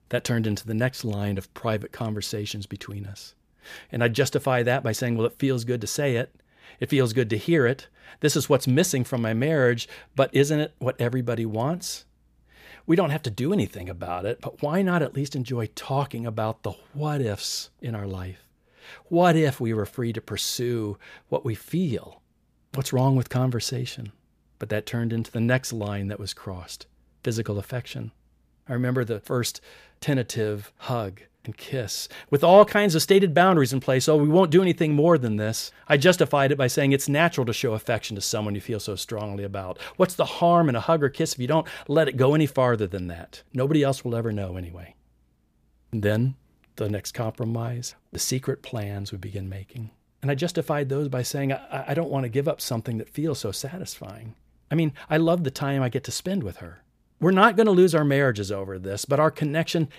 that turned into the next line of private conversations between us and i justify that by saying well it feels good to say it it feels good to hear it this is what's missing from my marriage but isn't it what everybody wants we don't have to do anything about it but why not at least enjoy talking about the what ifs in our life what if we were free to pursue what we feel what's wrong with conversation but that turned into the next line that was crossed physical affection i remember the first tentative hug and kiss with all kinds of stated boundaries in place oh we won't do anything more than this i justified it by saying it's natural to show affection to someone you feel so strongly about what's the harm in a hug or kiss if you don't let it go any farther than that nobody else will ever know anyway and then the next compromise, the secret plans we begin making. And I justified those by saying, I, I don't want to give up something that feels so satisfying. I mean, I love the time I get to spend with her. We're not going to lose our marriages over this, but our connection,